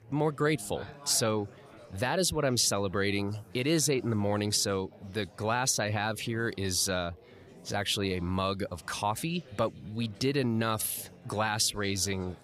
more grateful. So that is what I'm celebrating. It is eight in the morning, so the glass I have here is uh it's actually a mug of coffee but we did enough glass raising